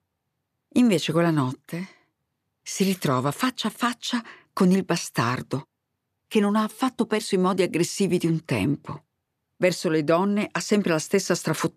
Invece quella notte si ritrova faccia a faccia con il bastardo, che non ha affatto perso i modi aggressivi di un tempo. Verso le donne ha sempre la stessa